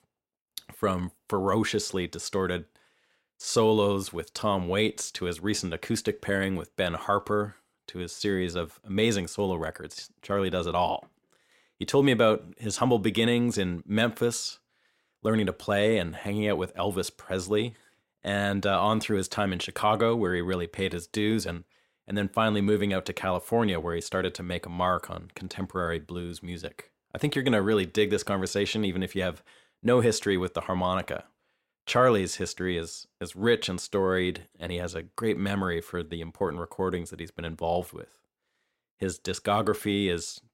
From ferociously distorted solos with Tom Waits to his recent acoustic pairing with Ben Harper to his series of amazing solo records, Charlie does it all. He told me about his humble beginnings in Memphis, learning to play and hanging out with Elvis Presley, and uh, on through his time in Chicago where he really paid his dues and. And then finally moving out to California, where he started to make a mark on contemporary blues music. I think you're gonna really dig this conversation, even if you have no history with the harmonica. Charlie's history is, is rich and storied, and he has a great memory for the important recordings that he's been involved with. His discography is